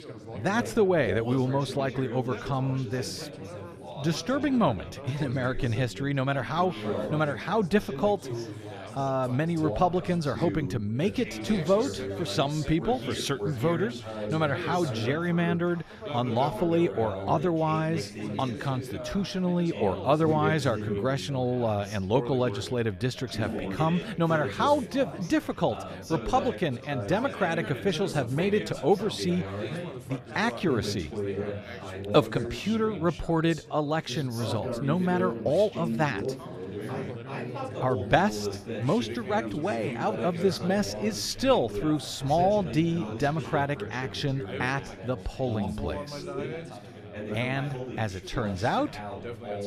that's the way that we will most likely overcome this disturbing moment in American history no matter how no matter how difficult uh, many Republicans are hoping to make it to vote for some people, for certain voters, no matter how gerrymandered, unlawfully or otherwise, unconstitutionally or otherwise, our congressional uh, and local legislative districts have become, no matter how diff- difficult Republican and Democratic officials have made it to oversee the accuracy of computer reported election results, no matter all of that, our best most direct way out of this mess is still through small d democratic action at the polling place and as it turns out